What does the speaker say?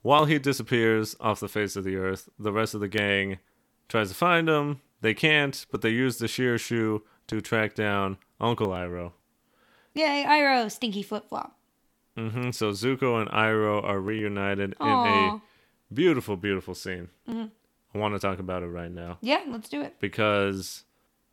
While he disappears off the face of the earth, the rest of the gang tries to find him. They can't, but they use the sheer shoe to track down Uncle Iroh. Yay, Iroh, stinky flip flop. Mm-hmm. So Zuko and Iroh are reunited Aww. in a beautiful, beautiful scene. Mm-hmm. I want to talk about it right now. Yeah, let's do it. Because.